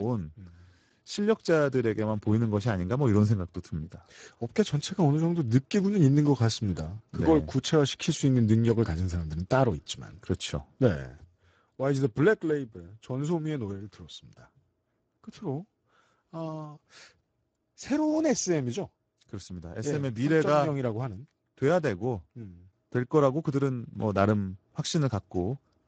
실력자들에게만 보이는 것이 아닌가 뭐 이런 생각도 듭니다. 업계 전체가 어느 정도 느끼고는 있는 것 같습니다. 그걸 네. 구체화 시킬 수 있는 능력을 가진 사람들은 따로 있지만. 그렇죠. 네. YG도 블랙 레이블 전소미의 노래를 들었습니다. 끝으로 어, 새로운 SM이죠? 그렇습니다. SM의 예, 미래가 하는. 돼야 되고 음. 될 거라고 그들은 뭐 나름 확신을 갖고